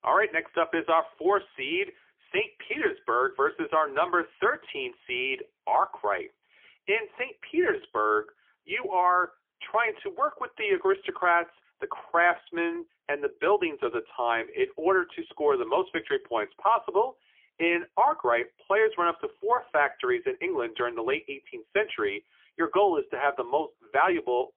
All right, next up is our four seed Saint Petersburg versus our number thirteen seed Arkwright in st petersburg you are trying to work with the aristocrats the craftsmen and the buildings of the time in order to score the most victory points possible in arkwright players run up to four factories in england during the late 18th century your goal is to have the most valuable